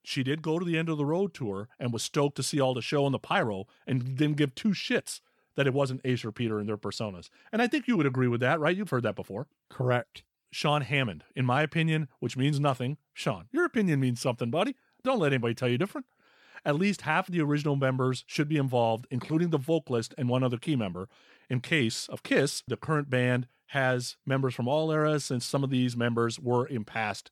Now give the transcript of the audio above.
she did go to the end of the road tour and was stoked to see all the show and the pyro and then give two shits that it wasn't Acer Peter and their personas. And I think you would agree with that, right? You've heard that before. Correct. Sean Hammond, in my opinion, which means nothing, Sean, your opinion means something, buddy. Don't let anybody tell you different. At least half of the original members should be involved, including the vocalist and one other key member. In case of KISS, the current band has members from all eras, and some of these members were in past